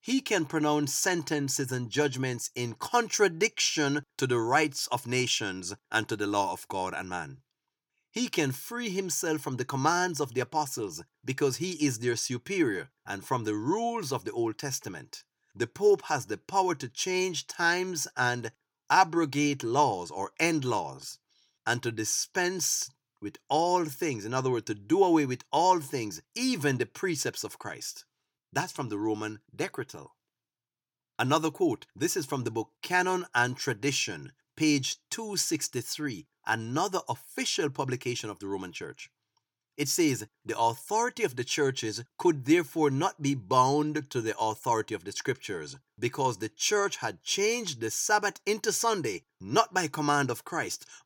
he can pronounce sentences and judgments in contradiction to the rights of nations and to the law of god and man he can free himself from the commands of the apostles because he is their superior and from the rules of the old testament the pope has the power to change times and Abrogate laws or end laws and to dispense with all things. In other words, to do away with all things, even the precepts of Christ. That's from the Roman Decretal. Another quote this is from the book Canon and Tradition, page 263, another official publication of the Roman Church. It says, the authority of the churches could therefore not be bound to the authority of the scriptures, because the church had changed the Sabbath into Sunday, not by command of Christ,